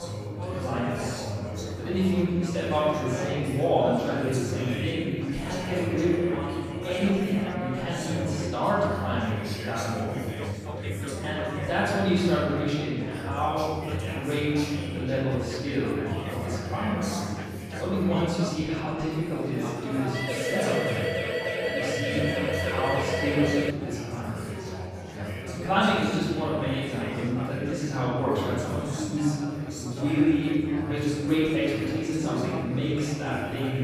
to climb things but then if you step up to the same wall and try to do the same thing, you can't get a grip on anything. You can't even start climbing that wall. And that's when you start appreciating how great the level of skill of this climber is. It's only once you see how difficult it is to do this yourself that you see how skilled this climber is. And climbing is just one of many examples. I mean, th- this is how it works, right? Someone who's really who has great expertise at something makes that thing